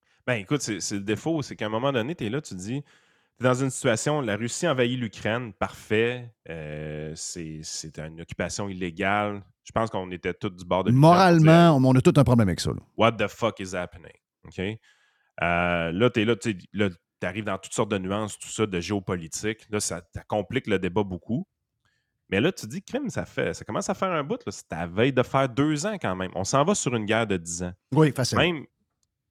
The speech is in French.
Ben, écoute, c'est, c'est le défaut, c'est qu'à un moment donné, tu es là, tu dis, t'es dans une situation, la Russie envahit l'Ukraine, parfait. Euh, c'est, c'est une occupation illégale. Je pense qu'on était tous du bord de. L'Ukraine, Moralement, de l'Ukraine. On, on a tout un problème avec ça. Là. What the fuck is happening? Okay? Euh, là, tu es là, tu sais. Tu arrives dans toutes sortes de nuances, tout ça, de géopolitique. Là, ça, ça complique le débat beaucoup. Mais là, tu te dis, crime, ça fait, ça commence à faire un bout. C'est ta veille de faire deux ans quand même. On s'en va sur une guerre de dix ans. Oui, facilement. Même,